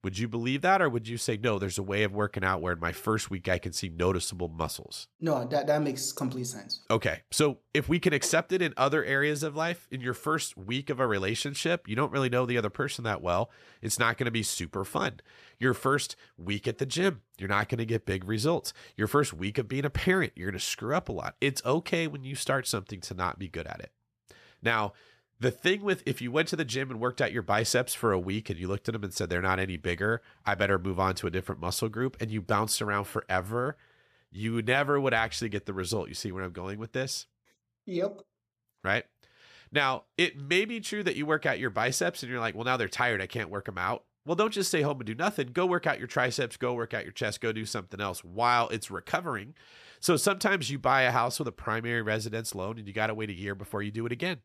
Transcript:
Would you believe that or would you say no there's a way of working out where in my first week I can see noticeable muscles? No, that that makes complete sense. Okay. So, if we can accept it in other areas of life, in your first week of a relationship, you don't really know the other person that well, it's not going to be super fun. Your first week at the gym, you're not going to get big results. Your first week of being a parent, you're going to screw up a lot. It's okay when you start something to not be good at it. Now, the thing with if you went to the gym and worked out your biceps for a week and you looked at them and said, they're not any bigger. I better move on to a different muscle group. And you bounced around forever, you never would actually get the result. You see where I'm going with this? Yep. Right. Now, it may be true that you work out your biceps and you're like, well, now they're tired. I can't work them out. Well, don't just stay home and do nothing. Go work out your triceps. Go work out your chest. Go do something else while it's recovering. So sometimes you buy a house with a primary residence loan and you got to wait a year before you do it again.